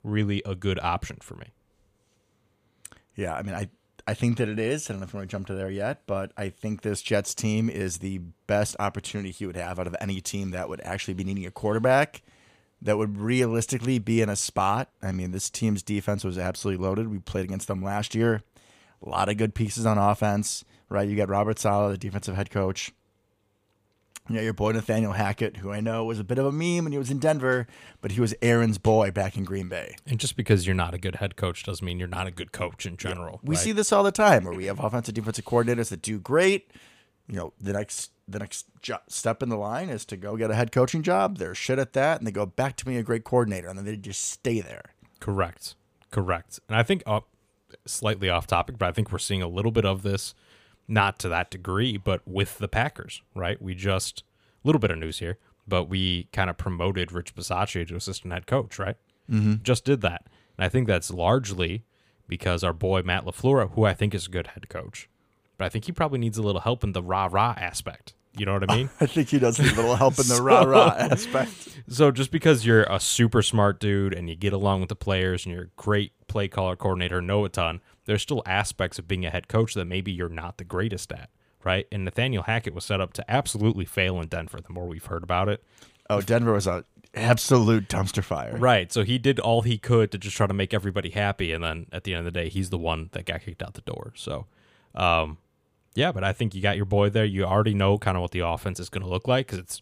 really a good option for me yeah i mean i, I think that it is i don't know if we're to jump to there yet but i think this Jets team is the best opportunity he would have out of any team that would actually be needing a quarterback that would realistically be in a spot i mean this team's defense was absolutely loaded we played against them last year a lot of good pieces on offense right you got robert sala the defensive head coach you yeah, your boy Nathaniel Hackett, who I know was a bit of a meme when he was in Denver, but he was Aaron's boy back in Green Bay. And just because you're not a good head coach doesn't mean you're not a good coach in general. Yeah, we right? see this all the time where we have offensive, defensive coordinators that do great. You know, the next the next step in the line is to go get a head coaching job. They're shit at that. And they go back to being a great coordinator and then they just stay there. Correct. Correct. And I think uh, slightly off topic, but I think we're seeing a little bit of this. Not to that degree, but with the Packers, right? We just, a little bit of news here, but we kind of promoted Rich Basacci to assistant head coach, right? Mm-hmm. Just did that. And I think that's largely because our boy Matt LaFleura, who I think is a good head coach, but I think he probably needs a little help in the rah rah aspect. You know what I mean? I think he does need a little help in the so, rah rah aspect. So just because you're a super smart dude and you get along with the players and you're a great play caller coordinator, know a ton. There's still aspects of being a head coach that maybe you're not the greatest at, right? And Nathaniel Hackett was set up to absolutely fail in Denver. The more we've heard about it, oh, Denver was a absolute dumpster fire, right? So he did all he could to just try to make everybody happy, and then at the end of the day, he's the one that got kicked out the door. So, um, yeah, but I think you got your boy there. You already know kind of what the offense is going to look like because it's